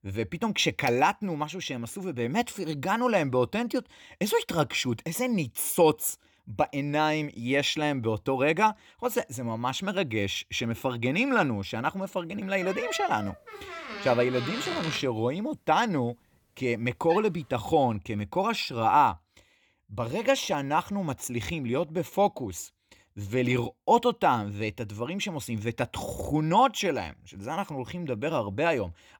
ופתאום כשקלטנו משהו שהם עשו, ובאמת פרגנו להם באותנטיות, איזו התרגשות, איזה ניצוץ בעיניים יש להם באותו רגע. יכול זה ממש מרגש שמפרגנים לנו, שאנחנו מפרגנים לילדים שלנו. עכשיו, הילדים שלנו שרואים אותנו כמקור לביטחון, כמקור השראה, ברגע שאנחנו מצליחים להיות בפוקוס ולראות אותם ואת הדברים שהם עושים ואת התכונות שלהם, של זה אנחנו הולכים לדבר הרבה היום,